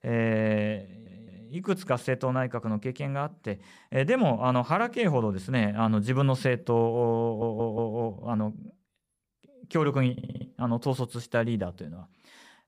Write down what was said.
えー、いくつか政党内閣の経験があって、えー、でも、あの、原系ほどですね、あの、自分の政党を、あの、強力に、あの、統率したリーダーというのは